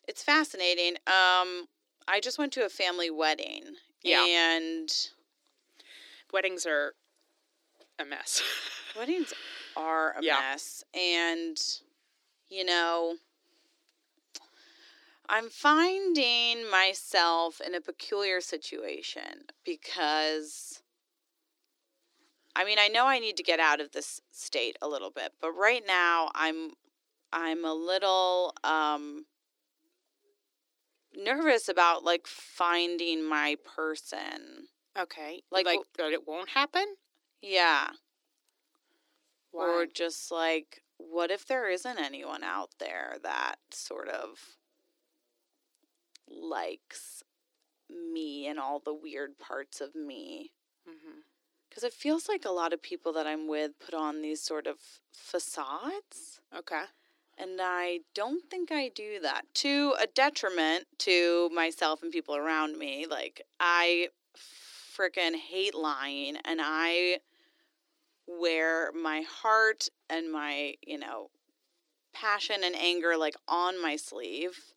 It's fascinating. Um, I just went to a family wedding, yeah, and. Weddings are a mess. Weddings are a yeah. mess, and you know, I'm finding myself in a peculiar situation because, I mean, I know I need to get out of this state a little bit, but right now, I'm, I'm a little um, nervous about like finding my person. Okay. Like, like w- that it won't happen? Yeah. Why? Or just like what if there isn't anyone out there that sort of likes me and all the weird parts of me. hmm Cause it feels like a lot of people that I'm with put on these sort of facades. Okay. And I don't think I do that to a detriment to myself and people around me. Like I freaking hate lying and I wear my heart and my, you know passion and anger like on my sleeve.